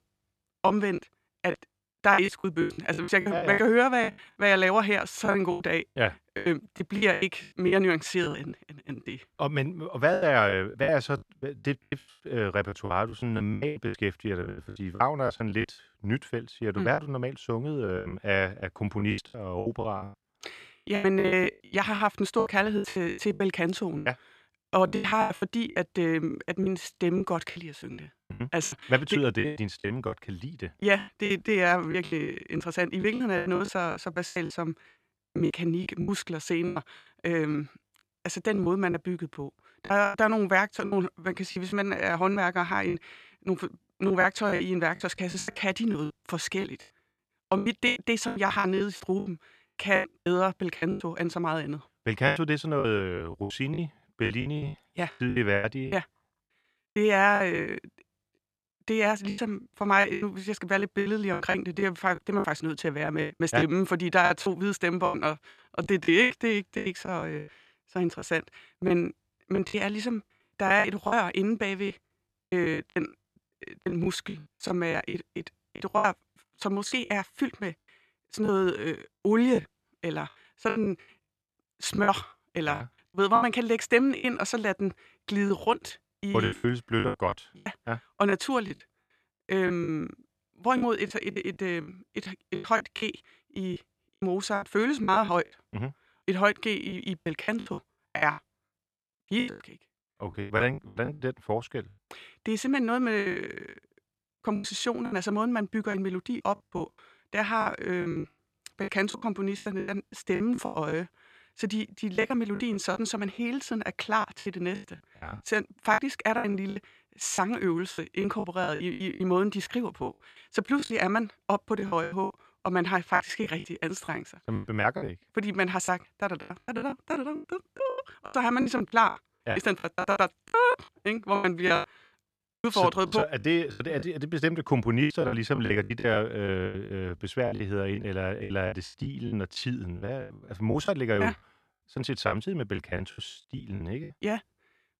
omvendt, at der er et skud i bøssen. Altså, hvis jeg kan, ja, ja. man kan høre, hvad, hvad jeg laver her, så er det en god dag. Ja. Øh, det bliver ikke mere nuanceret end, end, end det. Og men og hvad er hvad er så det det uh, repertoire du så normalt beskæftiger dig med, fordi Wagner er sådan lidt nyt felt. Siger du, mm. hvad er du normalt sunget øh, af, af komponister og operarer? Jamen øh, jeg har haft en stor kærlighed til til ja. Og det har jeg fordi at øh, at min stemme godt kan lide at synge det. Mm-hmm. Altså, hvad betyder det, det at din stemme godt kan lide det? Ja, det, det er virkelig interessant. I virkeligheden er det noget så, så basalt som Mekanik, muskler senere, øhm, altså den måde, man er bygget på. Der, der er nogle værktøjer, nogle, man kan sige, hvis man er håndværker og har en, nogle, nogle værktøjer i en værktøjskasse, så kan de noget forskelligt. Og mit, det, det, som jeg har nede i struben, kan bedre Belcanto end så meget andet. Belcanto, det er sådan noget Rossini, Bellini, ja. tidlig værdige. Ja, det er. Øh, det er ligesom for mig nu hvis jeg skal være lidt billedlig omkring det det er det er man faktisk nødt til at være med med stemmen ja. fordi der er to hvide stemmebånd og og det, det er ikke det er ikke, det er ikke så øh, så interessant men, men det er ligesom der er et rør inde bagved øh, den den muskel som er et, et et rør som måske er fyldt med sådan noget øh, olie eller sådan smør eller ja. du ved hvor man kan lægge stemmen ind og så lade den glide rundt hvor det føles blødt og godt. Ja, ja. og naturligt. Øhm, hvorimod et, et, et, et, et, et højt G i, i Mozart føles meget højt. Mm-hmm. Et højt G i i er piece of cake. Okay, hvordan er den forskel? Det er simpelthen noget med kompositionerne, altså måden man bygger en melodi op på. Der har øhm, bel komponisterne stemmen for øje. Så de, de lægger melodien sådan, så man hele tiden er klar til det næste. Ja. Så faktisk er der en lille sangøvelse inkorporeret i måden, i, i måden, de skriver på. Så pludselig er man oppe på det høje H, og man har faktisk ikke rigtig Så Man bemærker det ikke. Fordi man har sagt, Dada da, da, da, da, da, da, da, da, da, da. Og så har man ligesom klar, ja. i stedet for, Dada da, da, da, da, da, da, da. Hvor man bliver. Udfordret så, på. Så er det så det, er det, er det bestemt komponister der ligesom lægger de der øh, øh, besværligheder ind eller eller er det stilen og tiden? Hvad, altså Mozart lægger ja. jo sådan set samtidig med Belcanto stilen ikke? Ja,